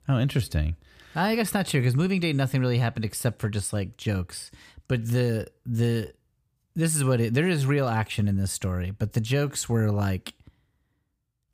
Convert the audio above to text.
Oh, interesting. I guess not sure cuz Moving Day nothing really happened except for just like jokes. But the the this is what it, there is real action in this story, but the jokes were like